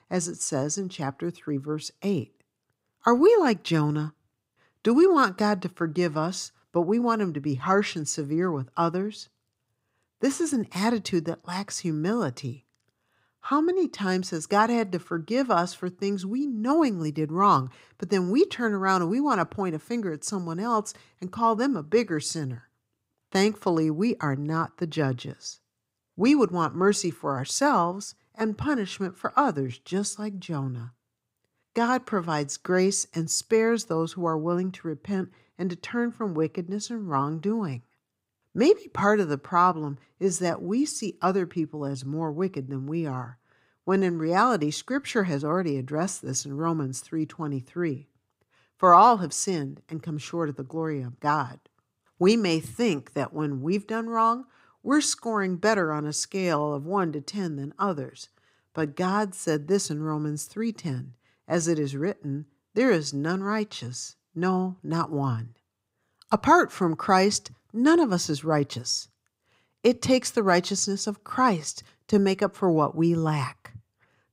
as it says in chapter 3, verse 8. Are we like Jonah? Do we want God to forgive us, but we want him to be harsh and severe with others? This is an attitude that lacks humility. How many times has God had to forgive us for things we knowingly did wrong, but then we turn around and we want to point a finger at someone else and call them a bigger sinner? Thankfully, we are not the judges. We would want mercy for ourselves and punishment for others, just like Jonah. God provides grace and spares those who are willing to repent and to turn from wickedness and wrongdoing. Maybe part of the problem is that we see other people as more wicked than we are, when in reality, Scripture has already addressed this in romans three twenty three For all have sinned and come short of the glory of God we may think that when we've done wrong we're scoring better on a scale of 1 to 10 than others but god said this in romans 3:10 as it is written there is none righteous no not one apart from christ none of us is righteous it takes the righteousness of christ to make up for what we lack